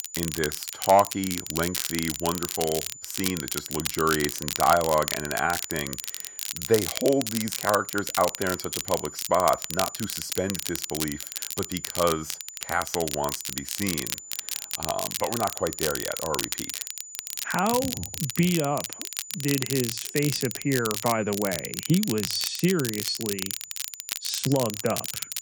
in this talky, lengthy, wonderful scene that just luxuriates in dialogue and in acting, they hold these characters out there in such a public spot, not to suspend disbelief, but because Castle wants to be seen um, but we're not quite there yet. I repeat how beat up did his face appear by the way? he was seriously slugged up